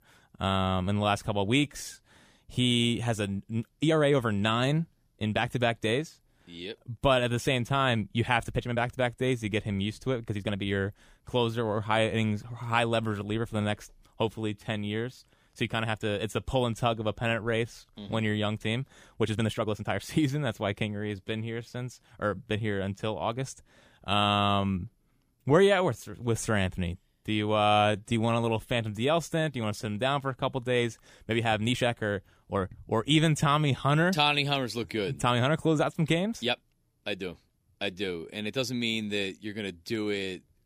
um, in the last couple of weeks. He has a. ERA over nine in back-to-back days. Yep. But at the same time, you have to pitch him in back-to-back days to get him used to it because he's going to be your closer or high-leverage high, high leverage reliever for the next, hopefully, ten years. So you kind of have to—it's a pull and tug of a pennant race mm-hmm. when you're a young team, which has been the struggle this entire season. That's why Kingery has been here since—or been here until August. Um, where are you at with, with Sir Anthony? Do you uh do you want a little phantom DL stint? Do you want to sit him down for a couple days? Maybe have Nieschek or, or or even Tommy Hunter. Tommy Hunter's look good. Tommy Hunter close out some games. Yep, I do, I do, and it doesn't mean that you're gonna do it